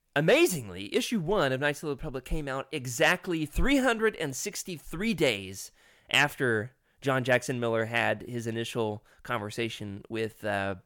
Amazingly, issue one of Knights of the Republic came out exactly 363 days after John Jackson Miller had his initial conversation with uh,